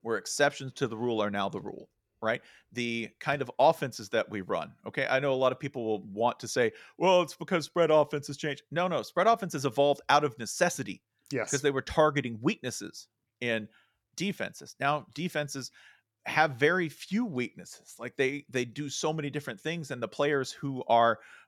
were exceptions to the rule are now the rule. Right. The kind of offenses that we run. Okay. I know a lot of people will want to say, "Well, it's because spread offenses changed. No, no. Spread offenses evolved out of necessity. Yes. Because they were targeting weaknesses in defenses now defenses have very few weaknesses like they they do so many different things and the players who are